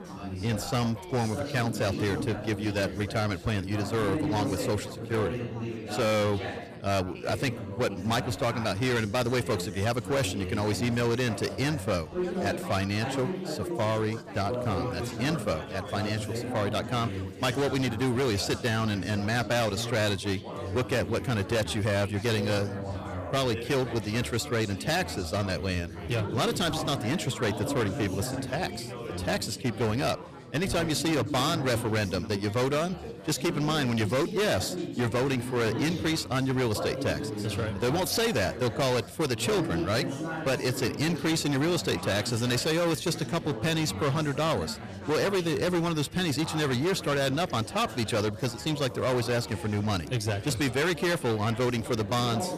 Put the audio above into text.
in some form of accounts out there to give you that retirement plan that you deserve along with social security. So uh, I think what Michael's talking about here, and by the way, folks, if you have a question, you can always email it in to info at financial That's info at financial Michael, what we need to do really is sit down and, and map out a strategy. Look at what kind of debt you have. You're getting a Probably killed with the interest rate and taxes on that land. Yeah, a lot of times it's not the interest rate that's hurting people; it's the tax. The taxes keep going up. Anytime you see a bond referendum that you vote on, just keep in mind: when you vote yes, you're voting for an increase on your real estate taxes. That's right. They won't say that; they'll call it for the children, right? But it's an increase in your real estate taxes, and they say, "Oh, it's just a couple pennies per hundred dollars." Well, every every one of those pennies, each and every year, start adding up on top of each other because it seems like they're always asking for new money. Exactly. Just be very careful on voting for the bonds